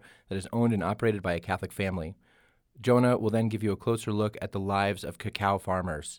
that is owned and operated by a Catholic family. Jonah will then give you a closer look at the lives of cacao farmers.